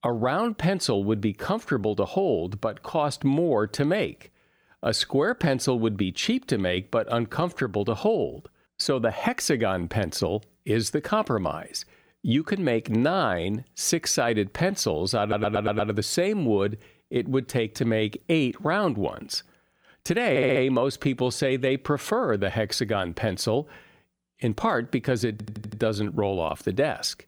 A round pencil would be comfortable to hold but cost more to make. A square pencil would be cheap to make but uncomfortable to hold. So the hexagon pencil is the compromise. You can make nine six sided pencils out of the same wood it would take to make eight round ones. Today, most people say they prefer the hexagon pencil, in part because it doesn't roll off the desk.